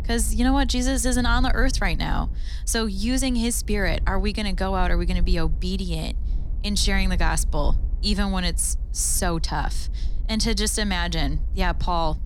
you know what? Jesus isn't on the earth right now. So, using His Spirit, are we going to go out? Are we going to be obedient in sharing the gospel, even when it's so tough. And to just imagine, yeah, Paul,